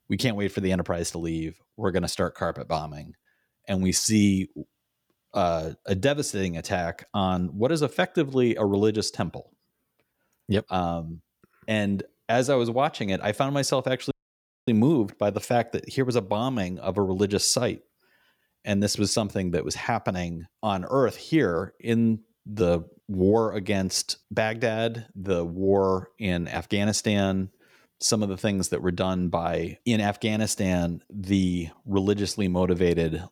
we can't wait for the Enterprise to leave. We're going to start carpet bombing. And we see uh, a devastating attack on what is effectively a religious temple. Yep. Um, and as I was watching it, I found myself actually moved by the fact that here was a bombing of a religious site, and this was something that was happening on Earth here in the war against Baghdad, the war in Afghanistan. Some of the things that were done by in Afghanistan, the religiously motivated